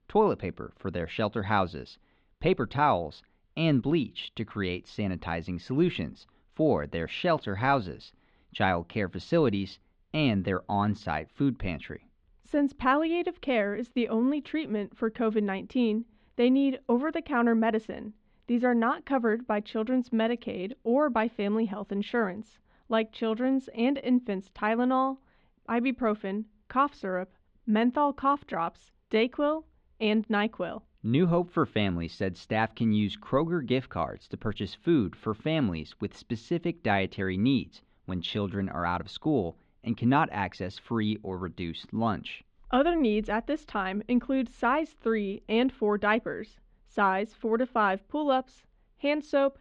toilet paper for their shelter houses, paper towels, and bleach to create sanitizing solutions for their shelter houses, child care facilities, and their on site food pantry. Since palliative care is the only treatment for COVID 19, they need over the counter medicine. These are not covered by Children's Medicaid or by family health insurance, like children's and infants' Tylenol, ibuprofen, cough syrup, menthol cough drops, DayQuil, and NyQuil. New Hope for Families said staff can use Kroger gift cards to purchase food for families with specific dietary needs when children are out of school and cannot access free or reduced lunch. Other needs at this time include size 3 and 4 diapers. Size 4 to 5 pull ups, hand soap,